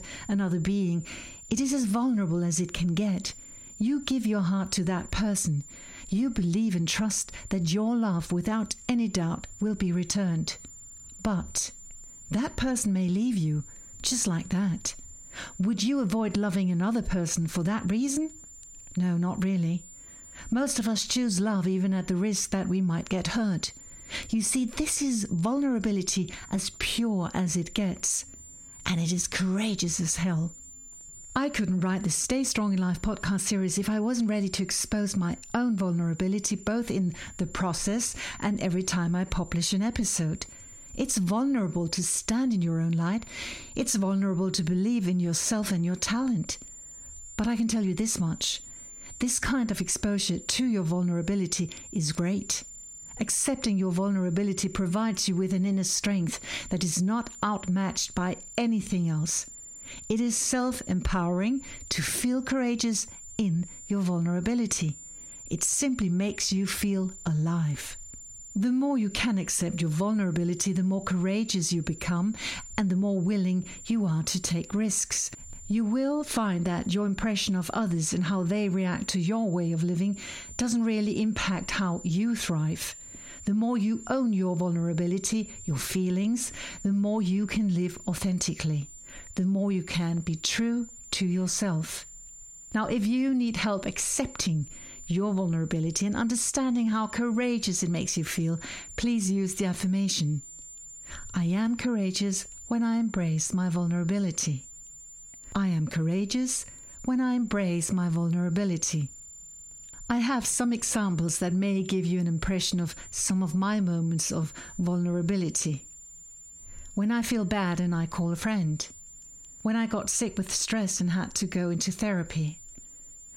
another being, it is as vulnerable as it can get. You give your heart to that person. You believe and trust that your love, without any doubt, will be returned. But that person may leave you, just like that. Would you avoid loving another person for that reason? No, not really. Most of us choose love even at the risk that we might get hurt. You see, this is vulnerability as pure as it gets. And it is courageous as hell. I couldn't write the Stay Strong in Life podcast series if I wasn't ready to expose my own vulnerability both in the process and every time I publish an episode. It's vulnerable to stand in your own light. It's vulnerable to believe in yourself and your talent. But I can tell you this much. This kind of exposure to your vulnerability is great. Accepting your vulnerability provides you with an inner strength that is not outmatched by anything else. It is self empowering to feel courageous in your vulnerability. It simply makes you feel alive. The more you can accept your vulnerability, the more courageous you become and the more willing you are to take risks. You will find that your impression of others and how they react to your way of living doesn't really impact how you thrive. The more you own your vulnerability, your feelings, the more you can live authentically, the more you can be true to yourself. Now, if you need help accepting your vulnerability and understanding how courageous it makes you feel, please use the affirmation I am courageous when I embrace my vulnerability. I am courageous when I embrace my vulnerability. I have some examples that may give you an impression of some of my moments of vulnerability. When I feel bad and I call a friend. When I got sick with stress and had to go into therapy.